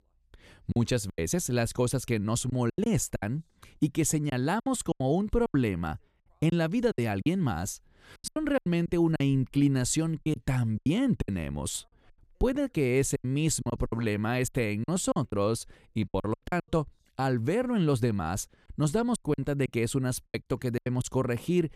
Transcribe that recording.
Muchas veces las cosas que nos molestan y que señalamos como un problema en la vida de alguien más son realmente una inclinación que también tenemos. Puede que ese mismo problema esté en nosotros y por lo tanto, al verlo en los demás, nos damos cuenta de que es un aspecto que debemos corregir